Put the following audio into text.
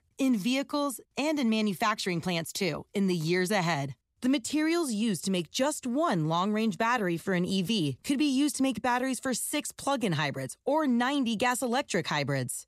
in vehicles and in manufacturing plants too in the years ahead the materials used to make just one long range battery for an EV could be used to make batteries for six plug-in hybrids or 90 gas electric hybrids